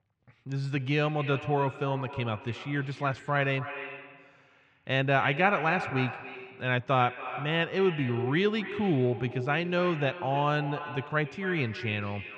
This is the Guillermo del Toro film that came out this year, just last Friday. And uh, I got it last week, and I thought, man, it would be really cool because I know that on the Criterion channel,